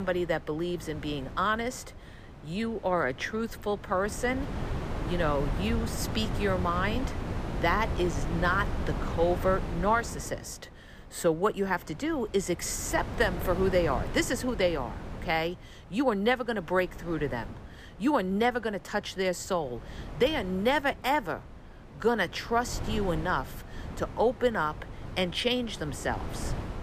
that believes in being honest, you are a truthful person, you know, you speak your mind. That is not the covert narcissist. So, what you have to do is accept them for who they are. This is who they are. Okay, you are never gonna break through to them, you are never gonna touch their soul, they are never ever. Gonna trust you enough to open up and change themselves.